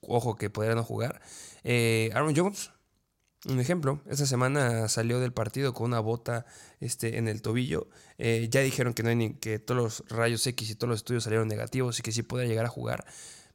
ojo, que podrían no jugar. Eh, Aaron Jones. Un ejemplo, esta semana salió del partido con una bota, este, en el tobillo. Eh, ya dijeron que no, hay ni, que todos los rayos X y todos los estudios salieron negativos y que sí puede llegar a jugar.